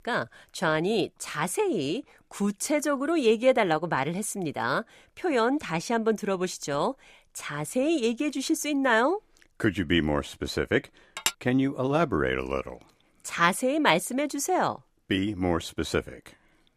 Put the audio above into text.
저한이 자세히 구체적으로 얘기해 달라고 말을 했습니다. 표현 다시 한번 들어보시죠. 자세히 얘기해 주실 수 있나요? Could you be more specific? Can you elaborate a little? 자세히 말씀해 주세요. Be more specific.